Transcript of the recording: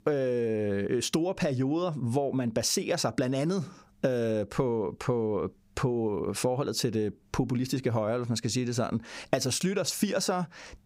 store perioder, hvor man baserer sig blandt andet øh, på, på, på forholdet til det populistiske højre, hvis man skal sige det sådan. Altså slutter 80'er,